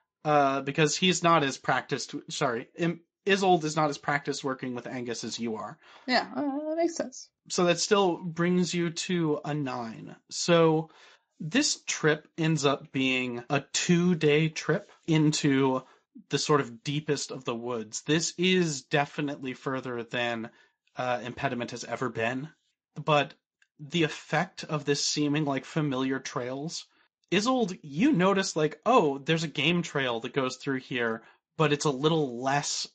uh, because he's not as practiced. Sorry. Imp- Isold is not as practiced working with Angus as you are. Yeah, uh, that makes sense. So that still brings you to a nine. So this trip ends up being a two day trip into the sort of deepest of the woods. This is definitely further than uh, Impediment has ever been. But the effect of this seeming like familiar trails, Isold, you notice like, oh, there's a game trail that goes through here but it's a little less